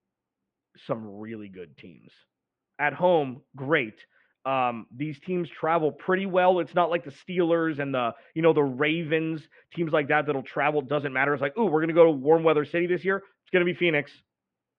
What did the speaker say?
some really good teams at home. Great, um, these teams travel pretty well. It's not like the Steelers and the you know the Ravens teams like that that'll travel. Doesn't matter. It's like oh, we're gonna go to warm weather city this year. It's gonna be Phoenix,